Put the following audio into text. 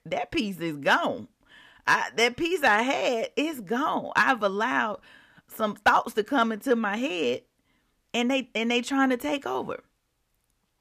that peace is gone I, that peace i had is gone i've allowed some thoughts to come into my head and they and they trying to take over